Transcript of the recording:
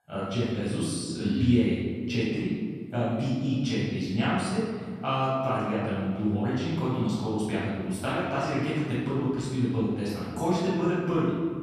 Джеф Безус, mm-hmm. BA4. Uh, BE4, извинявам се. Uh, това е двигателя на Blue Origin, който наскоро успяха да доставят. Тази ракета те първа предстои да бъде тествана. Кой ще бъде първи?